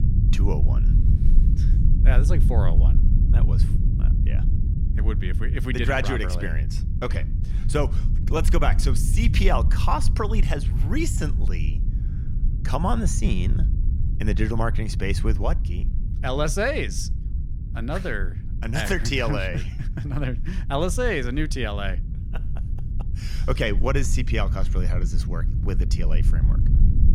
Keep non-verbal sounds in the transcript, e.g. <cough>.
201 yeah that's like 401 <laughs> that was uh, yeah it would be if we if we the did graduate it experience okay yeah. so let's go back so cpl cost per lead has recently come on the scene in the digital marketing space with what key lsa's another another tla another, another lsa is a new tla <laughs> okay what is cpl cost per lead? how does this work with the tla framework